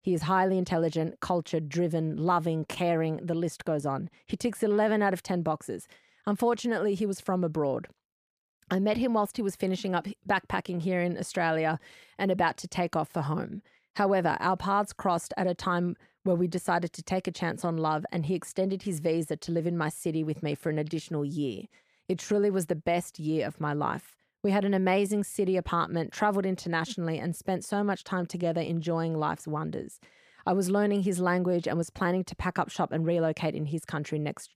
he is highly intelligent culture driven loving caring the list goes on he ticks 11 out of 10 boxes unfortunately he was from abroad i met him whilst he was finishing up backpacking here in australia and about to take off for home. However, our paths crossed at a time where we decided to take a chance on love, and he extended his visa to live in my city with me for an additional year. It truly was the best year of my life. We had an amazing city apartment, travelled internationally, and spent so much time together enjoying life's wonders. I was learning his language and was planning to pack up shop and relocate in his country next